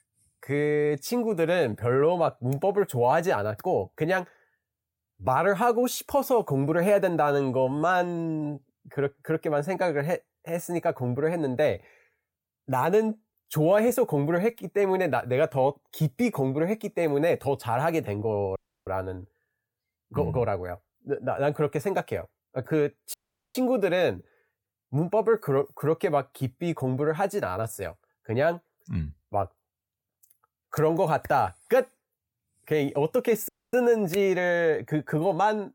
그 친구들은 별로 막 문법을 좋아하지 않았고 그냥 말을 하고 싶어서 공부를 해야 된다는 것만 그렇, 그렇게만 생각을 했으니까 공부를 했는데 나는 좋아해서 공부를 했기 때문에 나, 내가 더 깊이 공부를 했기 때문에 더잘 하게 된 거라는 음. 거, 거라고요 나, 난 그렇게 생각해요 그 친구들은 문법을 그러, 그렇게 막 깊이 공부를 하진 않았어요 그냥 막 음. 그런 거 같다. 끝! 오케이. 어떻게 쓰는지를, 그, 그것만